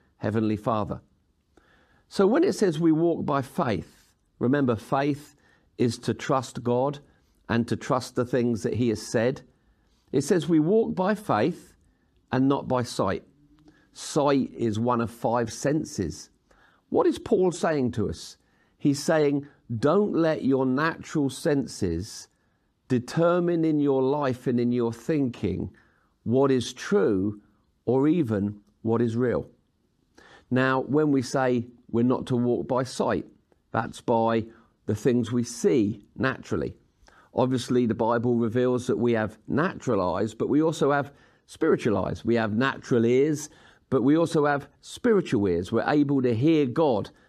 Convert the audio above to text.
Heavenly Father. So when it says we walk by faith, remember faith is to trust God and to trust the things that He has said. It says we walk by faith and not by sight. Sight is one of five senses what is paul saying to us he's saying don't let your natural senses determine in your life and in your thinking what is true or even what is real now when we say we're not to walk by sight that's by the things we see naturally obviously the bible reveals that we have natural eyes but we also have spiritual eyes we have natural ears but we also have spiritual ears. We're able to hear God,